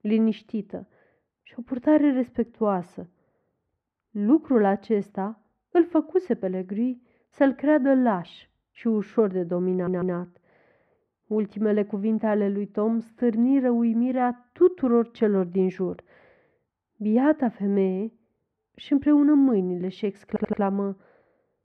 liniștită și o purtare respectuoasă. Lucrul acesta îl făcuse pe legrui să-l creadă laș și ușor de dominat. Ultimele cuvinte ale lui Tom stârniră uimirea tuturor celor din jur. Biata femeie și împreună mâinile și exclamă,